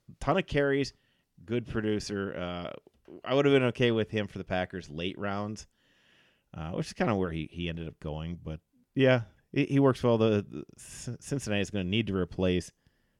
A ton of carries, good producer. Uh I would have been okay with him for the Packers late rounds, uh, which is kind of where he, he ended up going. But yeah, he, he works well. The, the Cincinnati is gonna to need to replace uh